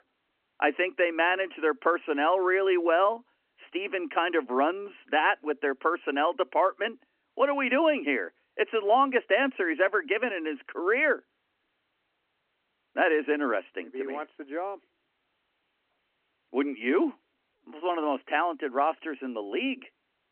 i think they manage their personnel really well steven kind of runs that with their personnel department what are we doing here it's the longest answer he's ever given in his career that is interesting Maybe to he me. wants the job wouldn't you it was one of the most talented rosters in the league